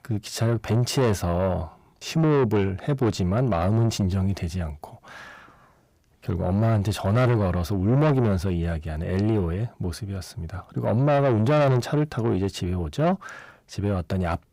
그 기차역 벤치에서 심호흡을 해보지만 마음은 진정이 되지 않고, 그리고 엄마한테 전화를 걸어서 울먹이면서 이야기하는 엘리오의 모습이었습니다. 그리고 엄마가 운전하는 차를 타고 이제 집에 오죠. 집에 왔더니